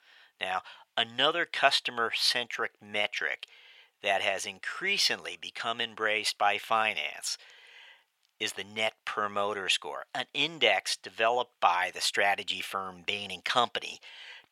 Now, another customer centric metric that has increasingly become embraced by finance is the net promoter score an index developed by the strategy firm bain & company